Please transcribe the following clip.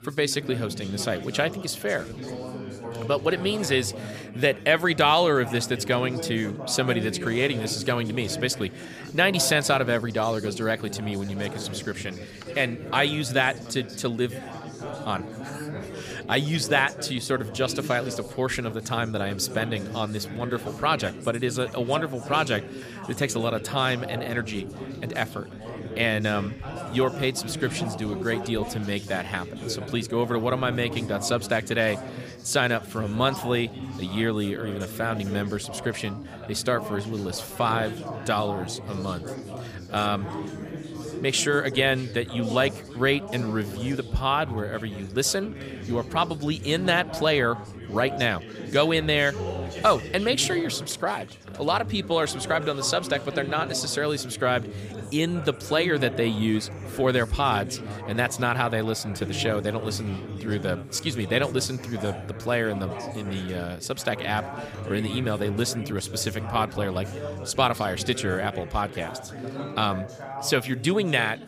for basically hosting the site, which I think is fair. But what it means is that every dollar of this that's going to somebody that's creating this is going to me, so basically ninety cents out of every dollar goes directly to me when you make a subscription, and I use that to to live on I use that to sort of justify at least a portion of the time that I am spending on this wonderful project, but it is a, a wonderful project that takes a lot of time and energy and effort and um your paid subscriptions do a great deal to make that happen so please go over to what am i making.substack today sign up for a monthly a yearly or even a founding member subscription they start for as little as $5 a month um, make sure again that you like rate and review the pod wherever you listen you are probably in that player right now go in there oh and make sure you're subscribed a lot of people are subscribed on the substack but they're not necessarily subscribed in the player that they use for their pods and that's not how they listen to the show they don't listen through the excuse me they don't listen through the the player in the in the uh, substack app or in the email they listen through a specific pod player like spotify or stitcher or apple podcasts um, so if you're doing that